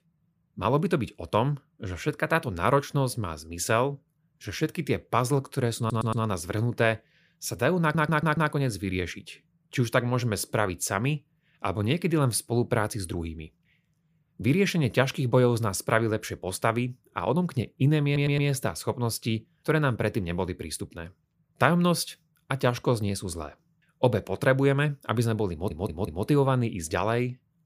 Malo by to byť o tom, že všetka táto náročnosť má zmysel, že všetky tie puzzle, ktoré sú na nás vrhnuté, sa dajú nakoniec vyriešiť. Či už tak môžeme spraviť sami, alebo niekedy len v spolupráci s druhými. Vyriešenie ťažkých bojov z nás spraví lepšie postavy a odomkne iné miesta a schopnosti, ktoré nám predtým neboli prístupné. Tajomnosť a ťažkosť nie sú zlé. Obe potrebujeme, aby sme boli motivovaní ísť ďalej